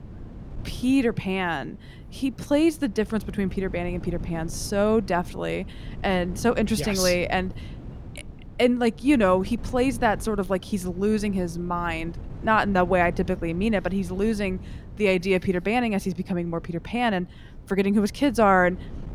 Peter Pan, he plays the difference between Peter Banning and Peter Pan so deftly and so interestingly. Yes. And, and like, you know, he plays that sort of like he's losing his mind, not in the way I typically mean it, but he's losing the idea of Peter Banning as he's becoming more Peter Pan and forgetting who his kids are. And